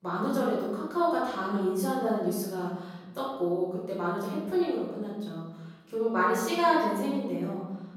만우절에도 카카오가 다음을 인수한다는 뉴스가 떴고 그때 만우절 해프닝으로 끝났죠. 결국 말이 씨가 된 셈인데요.